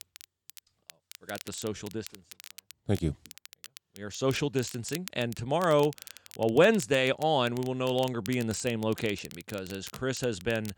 Forgot the social distancing. Thank you. We are social distancing. And tomorrow, well, Wednesday on, we will no longer be in the same location because as Chris has been.